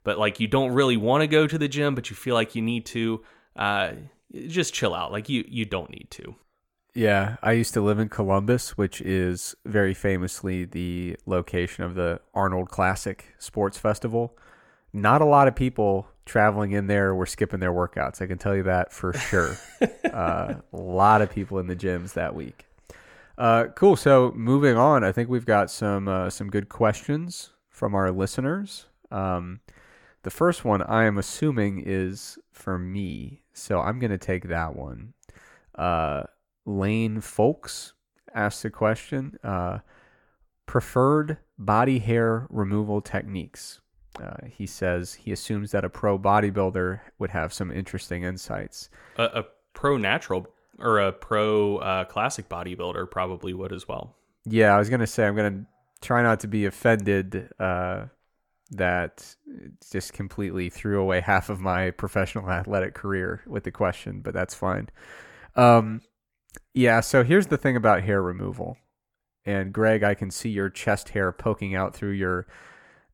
But like, you don't really want to go to the gym, but you feel like you need to. Uh, just chill out. Like you, you don't need to. Yeah, I used to live in Columbus, which is very famously the location of the Arnold Classic Sports Festival. Not a lot of people traveling in there were skipping their workouts. I can tell you that for sure. uh, a lot of people in the gyms that week. Uh, cool. So moving on, I think we've got some uh, some good questions from our listeners. Um, the first one I am assuming is for me, so I'm going to take that one. Uh, Lane Folks asked a question: uh, Preferred body hair removal techniques. Uh, he says he assumes that a pro bodybuilder would have some interesting insights. Uh, a pro natural. Or a pro uh classic bodybuilder probably would as well. Yeah, I was gonna say I'm gonna try not to be offended, uh, that it just completely threw away half of my professional athletic career with the question, but that's fine. Um Yeah, so here's the thing about hair removal. And Greg, I can see your chest hair poking out through your